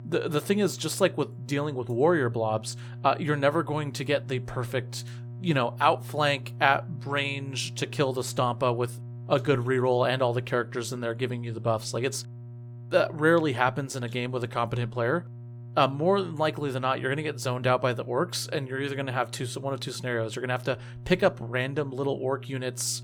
the The thing is, just like with dealing with Warrior blobs, uh, you're never going to get the perfect, you know, outflank at range to kill the Stompa with a good reroll and all the characters in there giving you the buffs. Like it's that rarely happens in a game with a competent player. Uh, more than likely than not, you're going to get zoned out by the orcs, and you're either going to have two, so one of two scenarios. You're going to have to pick up random little orc units